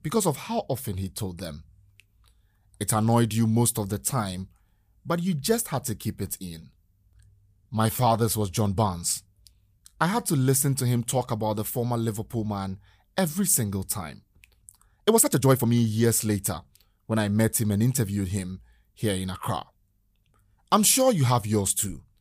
because of how often he told them. It annoyed you most of the time, but you just had to keep it in. My father's was John Barnes. I had to listen to him talk about the former Liverpool man every single time. It was such a joy for me years later when I met him and interviewed him here in Accra. I'm sure you have yours too.